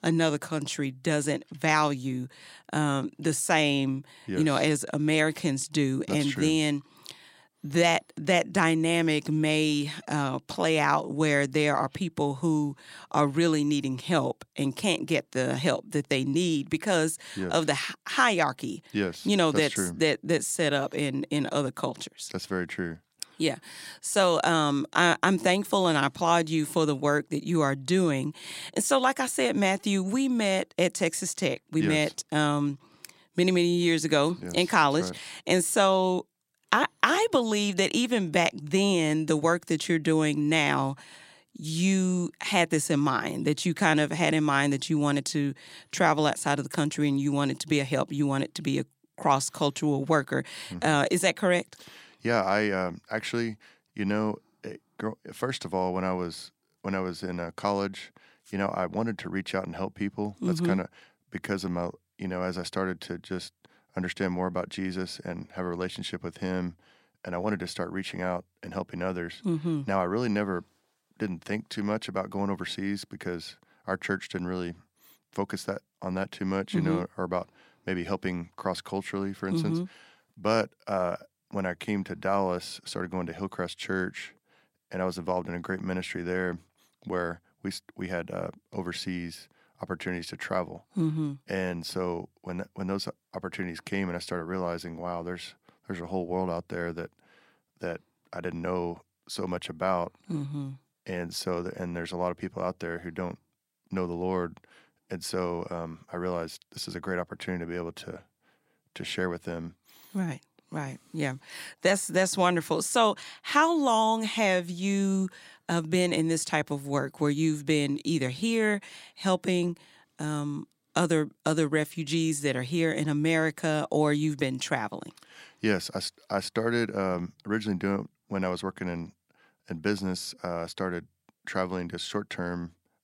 another country doesn't value um, the same. Yes. You know as Americans do, that's and true. then that that dynamic may uh, play out where there are people who are really needing help and can't get the help that they need because yes. of the hi- hierarchy. Yes, you know that's that's, that, that's set up in in other cultures. That's very true. Yeah. So um, I, I'm thankful and I applaud you for the work that you are doing. And so, like I said, Matthew, we met at Texas Tech. We yes. met um, many, many years ago yes. in college. Right. And so I, I believe that even back then, the work that you're doing now, you had this in mind that you kind of had in mind that you wanted to travel outside of the country and you wanted to be a help, you wanted to be a cross cultural worker. Mm-hmm. Uh, is that correct? Yeah, I, um, actually, you know, it, girl, first of all, when I was, when I was in uh, college, you know, I wanted to reach out and help people. Mm-hmm. That's kind of because of my, you know, as I started to just understand more about Jesus and have a relationship with him and I wanted to start reaching out and helping others. Mm-hmm. Now, I really never didn't think too much about going overseas because our church didn't really focus that on that too much, you mm-hmm. know, or about maybe helping cross-culturally for instance. Mm-hmm. But, uh. When I came to Dallas, started going to Hillcrest Church, and I was involved in a great ministry there, where we we had uh, overseas opportunities to travel. Mm-hmm. And so, when when those opportunities came, and I started realizing, wow, there's there's a whole world out there that that I didn't know so much about. Mm-hmm. And so, the, and there's a lot of people out there who don't know the Lord. And so, um, I realized this is a great opportunity to be able to to share with them, right. Right, yeah, that's that's wonderful. So, how long have you uh, been in this type of work? Where you've been either here helping um, other other refugees that are here in America, or you've been traveling? Yes, I, I started um, originally doing it when I was working in in business. I uh, started traveling just short term,